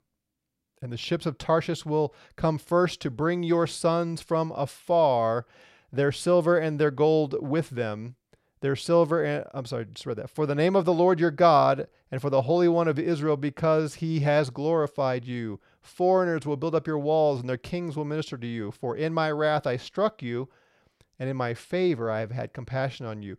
And the ships of Tarshish will come first to bring your sons from afar, their silver and their gold with them. Their silver and, I'm sorry, just read that. For the name of the Lord your God and for the Holy One of Israel, because he has glorified you. Foreigners will build up your walls and their kings will minister to you. For in my wrath I struck you. And in my favor, I have had compassion on you.